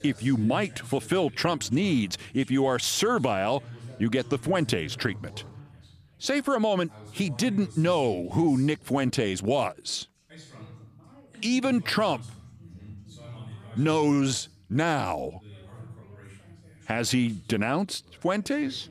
If you might fulfill Trump's needs, if you are servile, you get the Fuentes treatment. Say for a moment, he didn't know who Nick Fuentes was. Even Trump knows now. Has he denounced Fuentes?